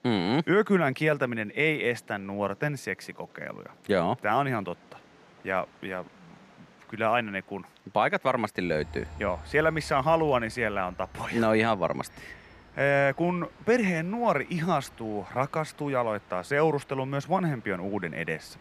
Yökylän kieltäminen ei estä nuorten seksikokeiluja. Joo. Tämä on ihan totta. Ja... ja kyllä aina ne kun... Paikat varmasti löytyy. Joo, siellä missä on halua, niin siellä on tapoja. No ihan varmasti. E- kun perheen nuori ihastuu, rakastuu ja aloittaa seurustelun myös vanhempien uuden edessä.